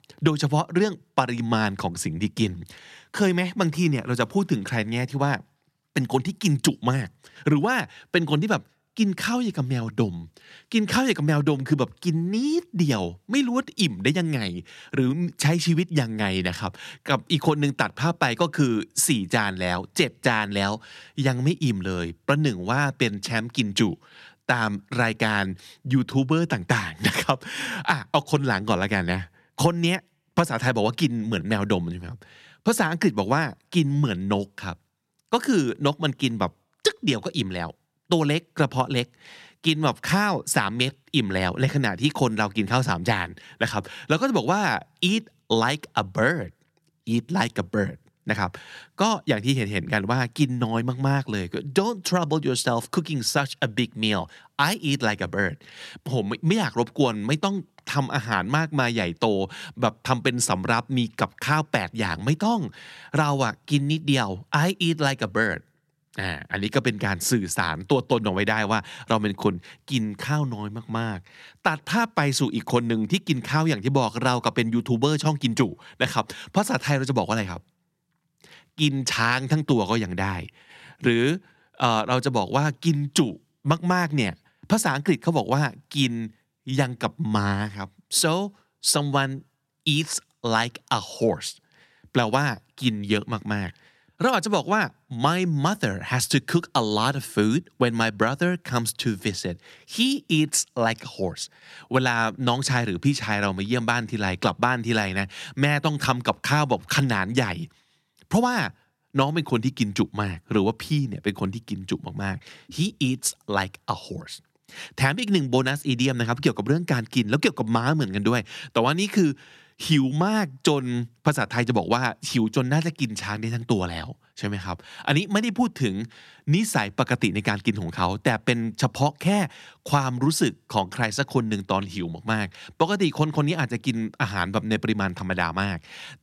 โดยเฉพาะเรื่องปริมาณของสิ่งที่กินเคยไหมบางทีเนี่ยเราจะพูดถึงใครแง่ที่ว่าเป็นคนที่กินจุมากหรือว่าเป็นคนที่แบบก well, ินข้าวอย่างกับแมวดมกินข้าวอย่างกับแมวดมคือแบบกินนิดเดียวไม่รู้ว่าอิ่มได้ยังไงหรือใช้ชีวิตยังไงนะครับกับอีกคนหนึ่งตัดภาพไปก็คือสี่จานแล้วเจ็ดจานแล้วยังไม่อิ่มเลยประหนึ่งว่าเป็นแชมป์กินจุตามรายการยูทูบเบอร์ต่างๆนะครับเอาคนหลังก่อนแล้วกันนะคนนี้ภาษาไทยบอกว่ากินเหมือนแมวดมใช่ไหมครับภาษาอังกฤษบอกว่ากินเหมือนนกครับก็คือนกมันกินแบบจึ๊กเดียวก็อิ่มแล้วตัวเล็กกระเพาะเล็กกินแบบข้าว3เม็ดอิ่มแล้วลนขณะที่คนเรากินข้าว3จานนะครับเราก็จะบอกว่า eat like a bird eat like a bird นะครับก็อย huh. error, ่างที่เห็นเห็นกันว่ากินน้อยมากๆเลย don't trouble yourself cooking such a big meal I eat like a bird ผมไม่อยากรบกวนไม่ต้องทำอาหารมากมาใหญ่โตแบบทำเป็นสำรับมีกับข้าว8อย่างไม่ต้องเรากินนิดเดียว I eat like a bird อันนี้ก็เป็นการสื่อสารตัวตนออกไว้ได้ว่าเราเป็นคนกินข้าวน้อยมากๆตัดภาพไปสู่อีกคนหนึ่งที่กินข้าวอย่างที่บอกเรากับเป็นยูทูบเบอร์ช่องกินจุนะครับภาษาไท,าทายเราจะบอกว่าอะไรครับกินช้างทั้งตัวก็ยังได้หรือ,เ,อ,อเราจะบอกว่ากินจุมากๆเนี่ยภาษาอังกฤษเขาบอกว่ากินอย่างกับม้าครับ so someone eats like a horse แปลว่ากินเยอะมากๆเราอาจะบอกว่า my mother has to cook a lot of food when my brother comes to visit he eats like a horse เวลาน้องชายหรือพี่ชายเรามาเยี่ยมบ้านที่ไรกลับบ้านที่ไรนะแม่ต้องทำกับข้าวแบบขนาดใหญ่เพราะว่าน้องเป็นคนที่กินจุมากหรือว่าพี่เนี่ยเป็นคนที่กินจุมากๆ he eats like a horse แถมอีกหนึ่งโบนัสอีเดียมนะครับเกี่ยวกับเรื่องการกินแล้วเกี่ยวกับม้าเหมือนกันด้วยแต่ว่านี้คือหิวมากจนภาษาไทยจะบอกว่าหิวจนน่าจะกินช้างได้ทั้งตัวแล้วใช่ไหมครับอันนี้ไม่ได้พูดถึงนิสัยปกติในการกินของเขาแต่เป็นเฉพาะแค่ความรู้สึกของใครสักคนหนึ่งตอนหิวมากๆปกติคนคนนี้อาจจะกินอาหารแบบในปริมาณธรรมดามาก